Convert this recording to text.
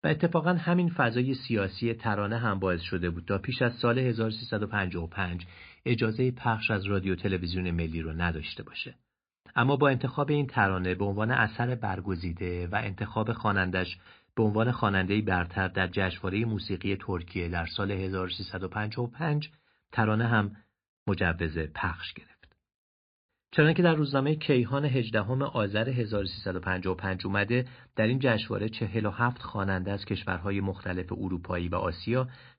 و اتفاقا همین فضای سیاسی ترانه هم باعث شده بود تا پیش از سال 1355 اجازه پخش از رادیو تلویزیون ملی رو نداشته باشه اما با انتخاب این ترانه به عنوان اثر برگزیده و انتخاب خوانندش به عنوان خواننده برتر در جشنواره موسیقی ترکیه در سال 1355 ترانه هم مجوز پخش گرفت چنانکه در روزنامه کیهان 18 همه آذر 1355 اومده در این جشنواره 47 خواننده از کشورهای مختلف اروپایی و آسیا